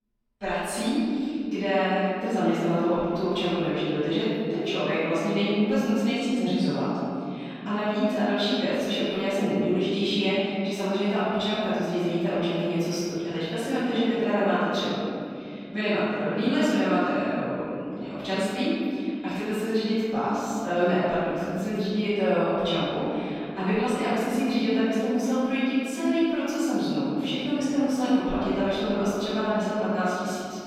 prací, kde ten zaměstnávat tu občanku nevyžadujete, že ten člověk vlastně není vůbec nucnej si ji zařizovat. A navíc a další věc, což je úplně asi nejdůležitější, je, že samozřejmě ta občanka, to zřízení té občanky něco stojí. A teďka si vemte, že vy teda nemáte třeba vy nemáte rodný list, vy nemáte uh, občanství a chcete si zřídit pas, uh, ne, pardon, chcete si zřídit uh, občanku a vy vlastně, abyste si ji zřídili, tak byste musel projít tím celým procesem znovu. Všechno byste museli poplatit a vyšlo by vás třeba na 10-15 tisíc